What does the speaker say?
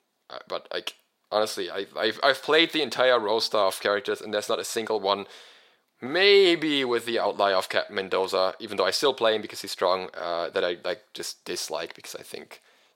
Uh, but like honestly, I, I've, I've played the entire roster of characters, and there's not a single one. Maybe with the outlier of Cap Mendoza, even though I still play him because he's strong, uh, that I like just dislike because I think.